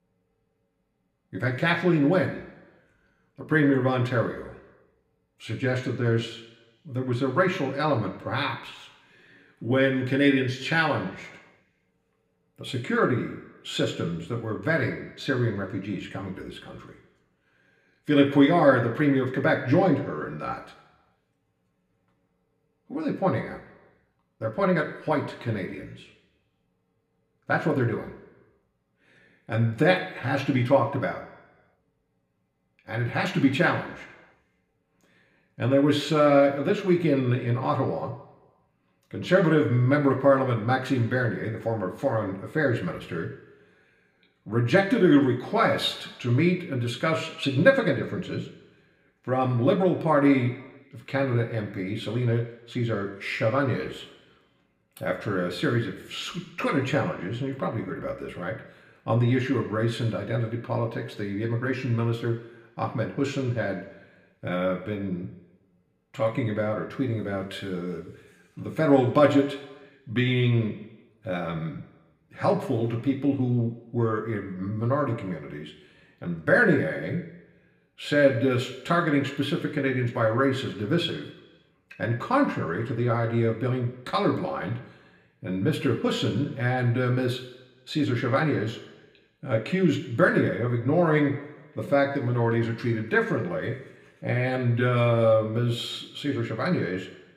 You've had Kathleen Wynne, the Premier of Ontario, suggest that there's, there was a racial element perhaps when Canadians challenged the security systems that were vetting Syrian refugees coming to this country. Philippe Couillard, the Premier of Quebec, joined her in that. Who are they pointing at? They're pointing at white Canadians. That's what they're doing. And that has to be talked about. And it has to be challenged. And there was, uh, this week in, in Ottawa, Conservative Member of Parliament Maxime Bernier, the former Foreign Affairs Minister, Rejected a request to meet and discuss significant differences from Liberal Party of Canada MP Selena Cesar Chavanez after a series of Twitter challenges, and you've probably heard about this, right? On the issue of race and identity politics, the immigration minister Ahmed Hussain had uh, been talking about or tweeting about uh, the federal budget being. Um, helpful to people who were in minority communities. and bernier said uh, targeting specific canadians by race is divisive and contrary to the idea of being colorblind. and mr. hussen and uh, ms. césar chavannes accused bernier of ignoring the fact that minorities are treated differently. and uh, ms. césar chavannes